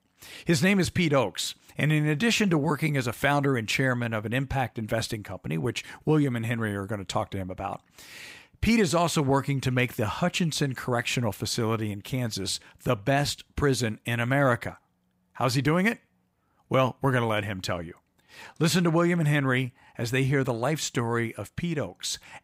His name is Pete Oakes and in addition to working as a founder and chairman of an impact investing company which William and Henry are going to talk to him about pete is also working to make the hutchinson correctional facility in kansas the best prison in america how's he doing it well we're going to let him tell you listen to william and henry as they hear the life story of pete oaks